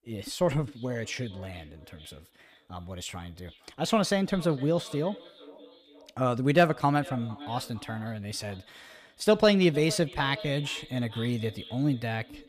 sort of where it should land in terms of um, what it's trying to do. I just want to say, in terms of Wheel Steel, uh, we did have a comment from Austin Turner, and they said, "Still playing the Evasive package, and agree that the only deck